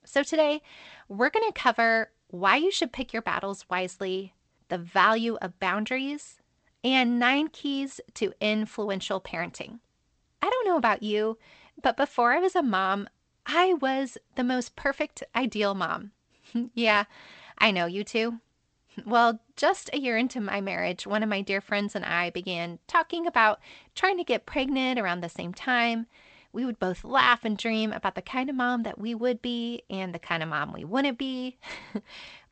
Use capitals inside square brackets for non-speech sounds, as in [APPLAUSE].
So, today we're gonna cover why you should pick your battles wisely, the value of boundaries, and nine keys to influential parenting. I don't know about you, but before I was a mom, I was the most perfect ideal mom. [LAUGHS] yeah. I know you too. Well, just a year into my marriage, one of my dear friends and I began talking about trying to get pregnant around the same time. We would both laugh and dream about the kind of mom that we would be and the kind of mom we wouldn't be.